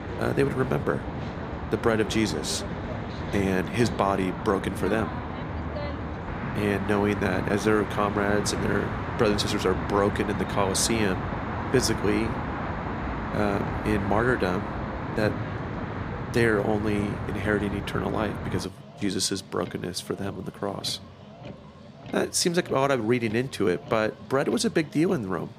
uh, they would remember the bread of Jesus and his body broken for them. And knowing that as their comrades and their brothers and sisters are broken in the Colosseum physically um, in martyrdom, that they're only inheriting eternal life because of Jesus' brokenness for them on the cross. That seems like a lot of reading into it, but bread was a big deal in Rome